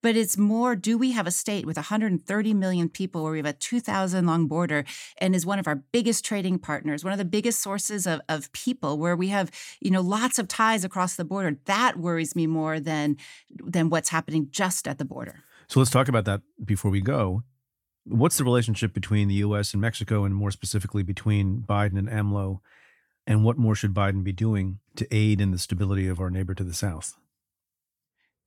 but it's more do we have a state with 130 million people where we have a 2000 long border and is one of our biggest trading partners one of the biggest sources of, of people where we have you know lots of ties across the border that worries me more than than what's happening just at the border so let's talk about that before we go what's the relationship between the u.s. and mexico and more specifically between biden and amlo and what more should biden be doing to aid in the stability of our neighbor to the south